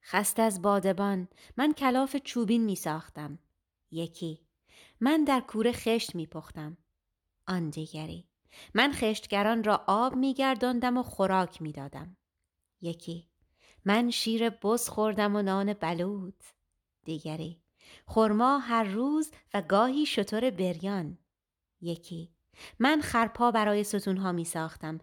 خسته از بادبان من کلاف چوبین می ساختم یکی من در کوره خشت می پختم آن دیگری من خشتگران را آب می و خوراک می دادم یکی من شیر بز خوردم و نان بلود دیگری خرما هر روز و گاهی شطور بریان یکی من خرپا برای ستونها می ساختم